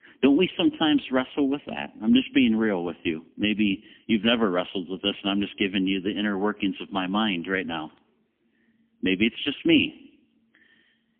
Don't we sometimes wrestle with that? I'm just being real with you. Maybe you've never wrestled with this, and I'm just giving you the inner workings of my mind right now. Maybe it's just me.